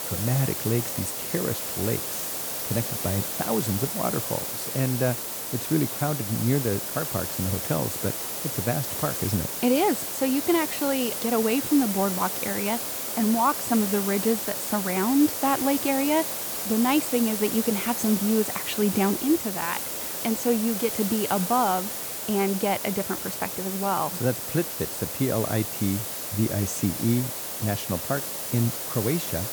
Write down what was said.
dramatic lakes, these terraced lakes, connected by thousands of waterfalls. And uh, it's really crowded near the car parks and the hotels, but it's a vast park, isn't it? It is. So you can actually get away from the boardwalk area and walk some of the ridges that surround that lake area. The nice thing is that you can have some views actually down into that. And so you get to be above and get a different perspective as well. So that's Plitvice, a P L I T V I C E national park in Croatia.